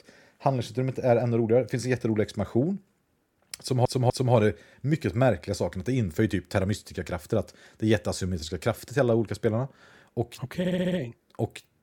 handlingsutrymmet är ännu roligare, det finns en jätterolig expansion, som har det mycket märkliga saken att det inför ju typ teramistika krafter, att det är asymmetriska krafter till alla olika spelarna. Och, okay. och